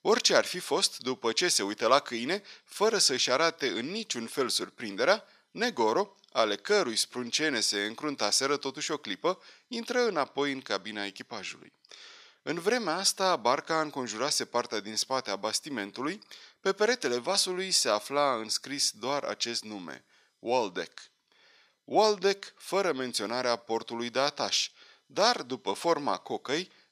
Orice ar fi fost, după ce se uită la câine, fără să-și arate în niciun fel surprinderea, Negoro, ale cărui spruncene se încruntaseră totuși o clipă, intră înapoi în cabina echipajului. În vremea asta, barca înconjurase partea din spate a bastimentului, pe peretele vasului se afla înscris doar acest nume, Waldeck. Waldeck, fără menționarea portului de ataș, dar după forma cocăi,